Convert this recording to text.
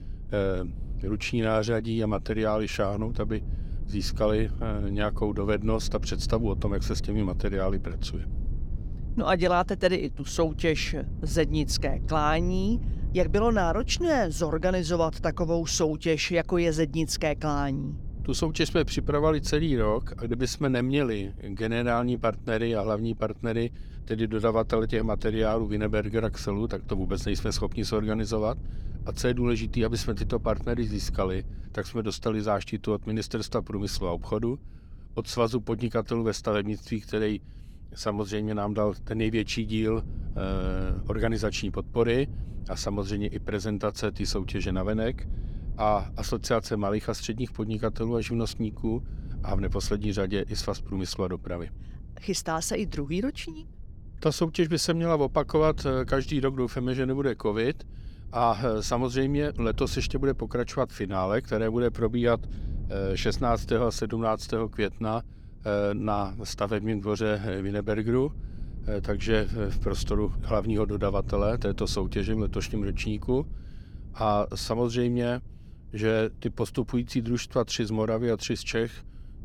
e, ruční nářadí a materiály šáhnout, aby získali e, nějakou dovednost a představu o tom, jak se s těmi materiály pracuje. No a děláte tedy i tu soutěž Zednické klání. Jak bylo náročné zorganizovat takovou soutěž jako je zednické klání? Tu soutěž jsme připravovali celý rok a kdyby jsme neměli generální partnery a hlavní partnery, tedy dodavatele těch materiálů Winneberger a Xelu, tak to vůbec nejsme schopni zorganizovat. A co je důležité, aby jsme tyto partnery získali, tak jsme dostali záštitu od Ministerstva průmyslu a obchodu, od Svazu podnikatelů ve stavebnictví, který samozřejmě nám dal ten největší díl eh, organizační podpory, a samozřejmě i prezentace ty soutěže na venek a asociace malých a středních podnikatelů a živnostníků a v neposlední řadě i svaz průmyslu a dopravy. Chystá se i druhý ročník? Ta soutěž by se měla opakovat každý rok, doufáme, že nebude covid a samozřejmě letos ještě bude pokračovat finále, které bude probíhat 16. a 17. května na stavebním dvoře Winnebergru. Takže v prostoru hlavního dodavatele této soutěže v letošním ročníku. A samozřejmě, že ty postupující družstva tři z Moravy a tři z Čech